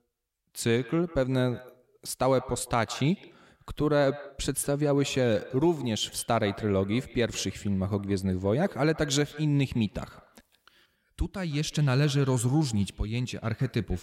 cykl, pewne stałe postaci, które przedstawiały się również w starej trylogii, w pierwszych filmach o Gwiezdnych Wojach, ale także w innych mitach. Tutaj jeszcze należy rozróżnić pojęcie archetypów.